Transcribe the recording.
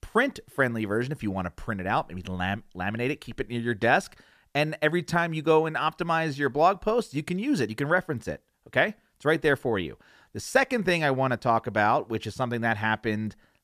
print friendly version if you want to print it out, maybe lam- laminate it, keep it near your desk. And every time you go and optimize your blog post, you can use it, you can reference it. Okay? It's right there for you. The second thing I want to talk about, which is something that happened.